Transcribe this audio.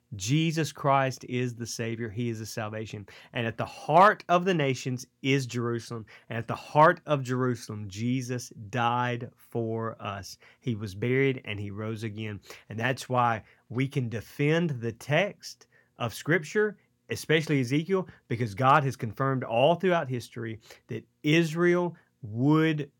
Jesus Christ is the savior, he is the salvation. And at the heart of the nations is Jerusalem, and at the heart of Jerusalem Jesus died for us. He was buried and he rose again, and that's why we can defend the text of scripture, especially Ezekiel, because God has confirmed all throughout history that Israel would